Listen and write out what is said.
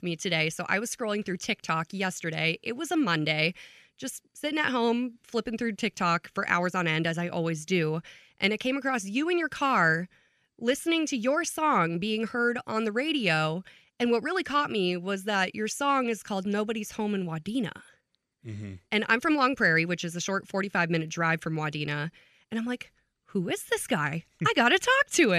me today. So, I was scrolling through TikTok yesterday. It was a Monday, just sitting at home, flipping through TikTok for hours on end, as I always do. And it came across you in your car, listening to your song being heard on the radio. And what really caught me was that your song is called Nobody's Home in Wadena. Mm-hmm. and i'm from long prairie which is a short 45 minute drive from wadena and i'm like who is this guy i gotta talk to